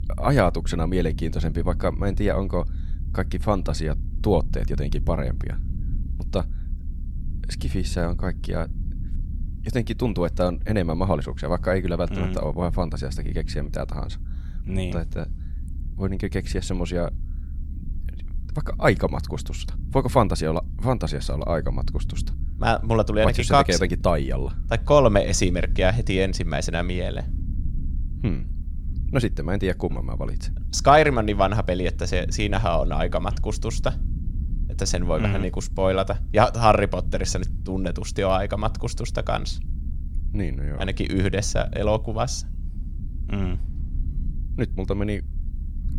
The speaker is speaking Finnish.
ajatuksena mielenkiintoisempi, vaikka mä en tiedä, onko kaikki fantasiatuotteet tuotteet jotenkin parempia. Mutta Skifissä on kaikkia, jotenkin tuntuu, että on enemmän mahdollisuuksia, vaikka ei kyllä välttämättä mm-hmm. ole, voi fantasiastakin keksiä mitä tahansa. Niin. Mutta että keksiä semmoisia vaikka aikamatkustusta. Voiko fantasia olla, fantasiassa olla aikamatkustusta? Mä, mulla tuli ainakin Vaat, kaksi tajalla. tai kolme esimerkkiä heti ensimmäisenä mieleen. Hmm. No sitten mä en tiedä, kumman mä valitsen. Skyrim on niin vanha peli, että se, siinähän on aikamatkustusta. Että sen voi hmm. vähän niin kuin spoilata. Ja Harry Potterissa nyt tunnetusti on aikamatkustusta kanssa. Niin no joo. Ainakin yhdessä elokuvassa. Hmm. Nyt multa meni...